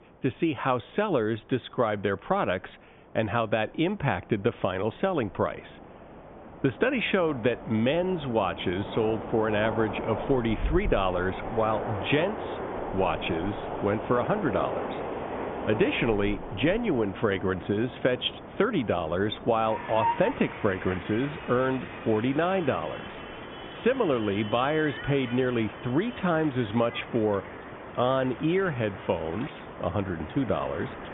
to see how sellers described their products and how that impacted the final selling price. The study showed that men's watches sold for an average of $43 while gents watches went for $100. Additionally, genuine fragrances fetched $30 while authentic fragrances earned $49. Similarly, buyers paid nearly 3 times as much for on-ear headphones,